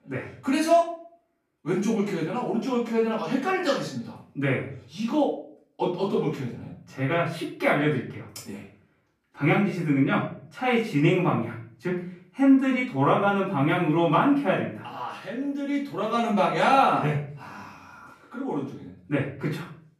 네. 그래서 왼쪽을 켜야 되나, 오른쪽을 켜야 되나, 막 헷갈릴 때가 있습니다. 네. 이거 어, 어떤 걸 켜야 되나요? 제가 쉽게 알려드릴게요. 예. 방향 지시 등은요, 차의 진행 방향. 즉, 핸들이 돌아가는 방향으로만 켜야 됩니다. 아, 핸들이 돌아가는 방향? 네. 아, 그럼 오른쪽이네. 네, 그렇죠